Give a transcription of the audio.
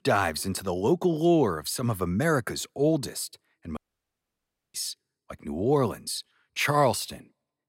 dives into the local lore of some of America's oldest and most cities, like New Orleans, Charleston.